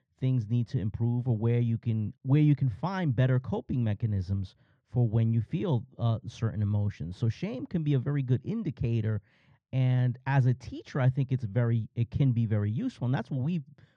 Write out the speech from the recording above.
things need to improve or where you can where you can find better coping mechanisms for when you feel uh, certain emotions so shame can be a very good indicator and as a teacher i think it's very it can be very useful and that's what we've